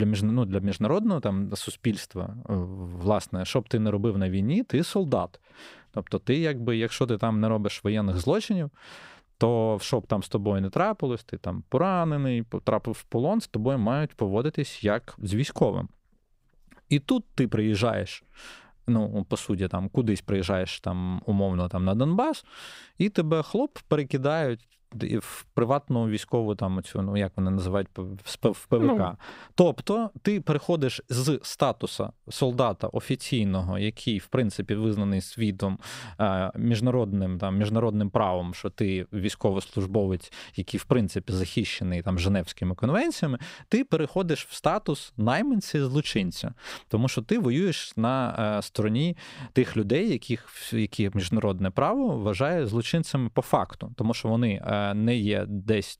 міжнародного там, для суспільства, власне, що б ти не робив на війні, ти солдат. Тобто, ти якби якщо ти там не робиш воєнних злочинів, то що б там з тобою не трапилось, ти там поранений, потрапив в полон, з тобою мають поводитись як з військовим. І тут ти приїжджаєш. Ну, по суті, кудись приїжджаєш там, умовно там, на Донбас, і тебе хлоп перекидають. В приватну військову там оцю, ну як вони називають, в ПВК. Ну. Тобто ти переходиш з статусу солдата офіційного, який, в принципі, визнаний світом міжнародним там, міжнародним правом, що ти військовослужбовець, який, в принципі, захищений там, Женевськими конвенціями, ти переходиш в статус найманця злочинця, тому що ти воюєш на стороні тих людей, яких, яких міжнародне право вважає злочинцями по факту, тому що вони. Не є